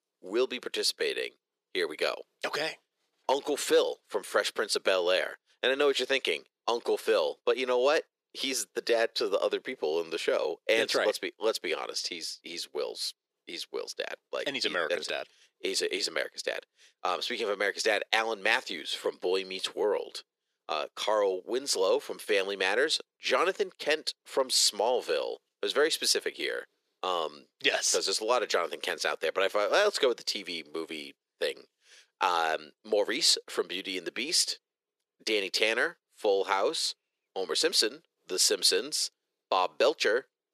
will be participating. Here we go. Okay, Uncle Phil from Fresh Prince of Bel Air, and I know what you're thinking, Uncle Phil, but you know what? He's the dad to the other people in the show, and That's so right. let's be let's be honest he's, he's Will's he's Will's dad, like and he's, dad. Dad. He's, a, he's America's dad. He's America's dad. Speaking of America's dad, Alan Matthews from Boy Meets World, uh, Carl Winslow from Family Matters, Jonathan Kent from Smallville. It was very specific here. Um, yes, because there's a lot of Jonathan Kent's out there, but I thought well, let's go with the TV movie thing: um, Maurice from Beauty and the Beast, Danny Tanner, Full House, Homer Simpson, The Simpsons, Bob Belcher,